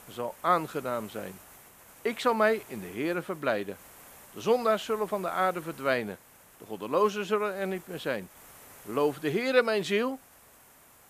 zal aangenaam zijn. Ik zal mij in de Heren verblijden. De zondaars zullen van de aarde verdwijnen. De goddelozen zullen er niet meer zijn. Loof de Heren, mijn ziel.